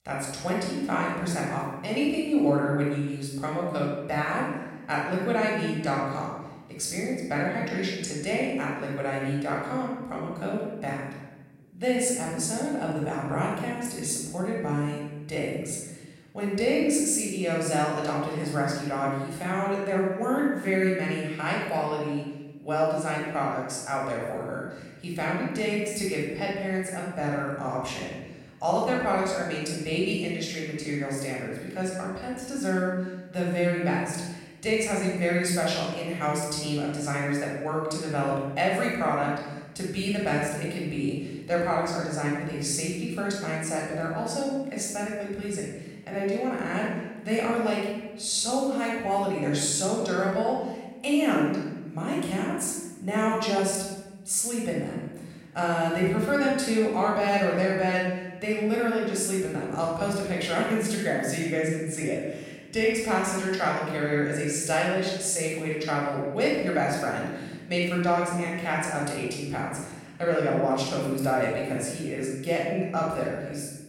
That's 25% off anything you order when you use promo code BAD. At liquidiv.com. Experience better hydration today at liquidiv.com. Promo code BAD. This episode of the BAD broadcast is supported by Diggs. When Diggs CEO Zell adopted his rescue dog, he found there weren't very many high quality, well designed products out there for her. He founded Diggs to give pet parents a better option. All of their products are made to baby industry material standards because our pets deserve the very best. Diggs has a very special in house team of designers that work to develop every product to be the best it can be. Their products are designed with a safety first mindset, but they're also aesthetically pleasing. And I do want to add, they are like so high quality, they're so durable, and my cats now just sleep in them uh they prefer them to our bed or their bed they literally just sleep in them i'll post a picture on instagram so you guys can see it diggs passenger travel carrier is a stylish safe way to travel with your best friend made for dogs and cats up to 18 pounds i really got to watch tofu's diet because he is getting up there he's